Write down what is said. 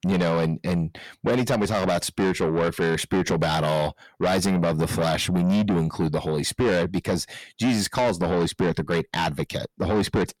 you know and and anytime we talk about spiritual warfare, spiritual battle, rising above the flesh, we need to include the Holy Spirit because Jesus calls the Holy Spirit the great advocate. The Holy Spirit's